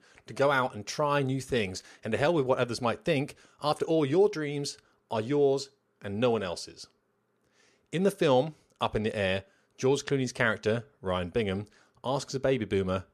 to go out and try new things and to hell with what others might think. After all, your dreams are yours and no one else's. In the film Up in the Air, George Clooney's character, Ryan Bingham, asks a baby boomer